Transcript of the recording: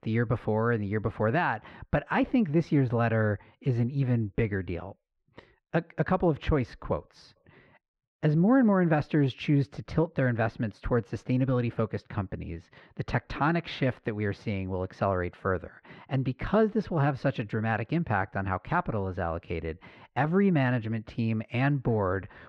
the year before and the year before that, but I think this year's letter is an even bigger deal. A couple of choice quotes. As more and more investors choose to tilt their investments towards sustainability focused companies, the tectonic shift that we are seeing will accelerate further. And because this will have such a dramatic impact on how capital is allocated, every management team and board